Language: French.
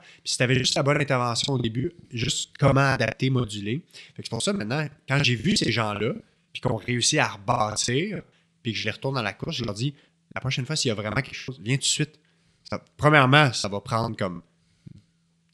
Puis, si tu avais juste la bonne intervention au début, juste comment adapter, moduler. Fait que c'est pour ça, maintenant, quand j'ai vu ces gens-là, puis qu'on ont réussi à rebâtir, puis que je les retourne à la course, je leur dis, la prochaine fois, s'il y a vraiment quelque chose, viens tout de suite. Ça, premièrement, ça va prendre comme